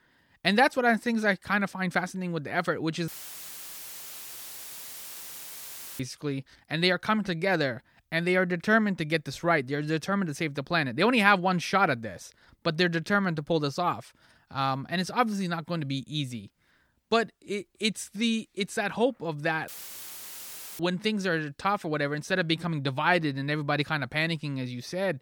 and that's what i think i kind of find fascinating with the effort which is basically and they are coming together and they are determined to get this right they're determined to save the planet they only have one shot at this but they're determined to pull this off um, and it's obviously not going to be easy but it, it's the it's that hope of that when things are tough or whatever, instead of becoming divided and everybody kind of panicking, as you said,